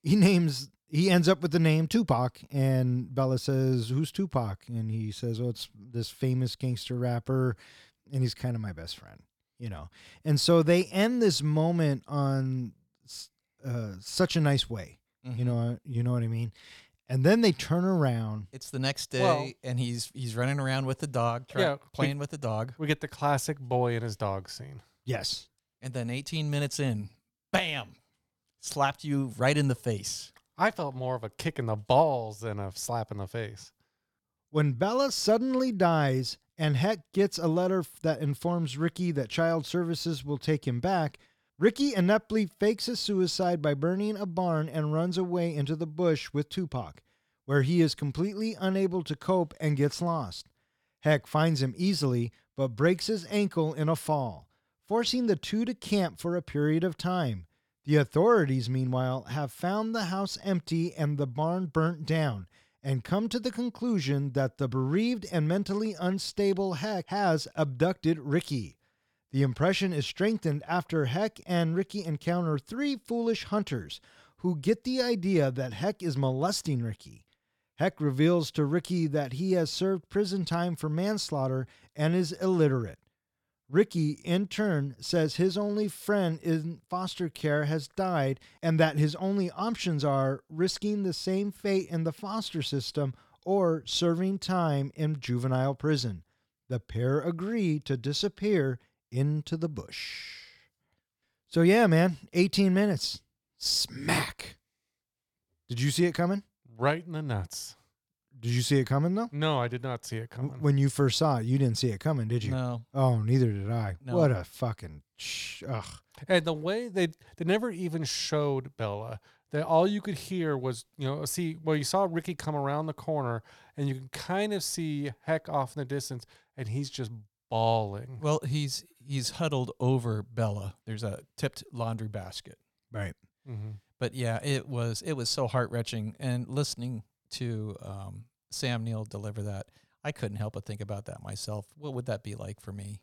he names. He ends up with the name Tupac, and Bella says, "Who's Tupac?" And he says, "Oh, it's this famous gangster rapper." and he's kind of my best friend you know and so they end this moment on uh, such a nice way mm-hmm. you know you know what i mean and then they turn around it's the next day well, and he's he's running around with the dog yeah, playing we, with the dog we get the classic boy and his dog scene yes and then eighteen minutes in bam slapped you right in the face i felt more of a kick in the balls than a slap in the face when bella suddenly dies and heck gets a letter f- that informs ricky that child services will take him back, ricky ineptly fakes his suicide by burning a barn and runs away into the bush with Tupac, where he is completely unable to cope and gets lost. Heck finds him easily but breaks his ankle in a fall, forcing the two to camp for a period of time. The authorities, meanwhile, have found the house empty and the barn burnt down. And come to the conclusion that the bereaved and mentally unstable Heck has abducted Ricky. The impression is strengthened after Heck and Ricky encounter three foolish hunters who get the idea that Heck is molesting Ricky. Heck reveals to Ricky that he has served prison time for manslaughter and is illiterate. Ricky, in turn, says his only friend in foster care has died and that his only options are risking the same fate in the foster system or serving time in juvenile prison. The pair agree to disappear into the bush. So, yeah, man, 18 minutes. Smack. Did you see it coming? Right in the nuts. Did you see it coming though? No, I did not see it coming. When you first saw it, you didn't see it coming, did you? No. Oh, neither did I. What a fucking ugh! And the way they—they never even showed Bella. That all you could hear was you know see well you saw Ricky come around the corner and you can kind of see Heck off in the distance and he's just bawling. Well, he's he's huddled over Bella. There's a tipped laundry basket. Right. Mm -hmm. But yeah, it was it was so heart wrenching and listening to. sam neil deliver that i couldn't help but think about that myself what would that be like for me